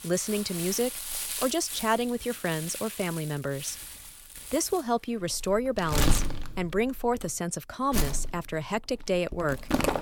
listening to music, or just chatting with your friends or family members. This will help you restore your balance and bring forth a sense of calmness after a hectic day at work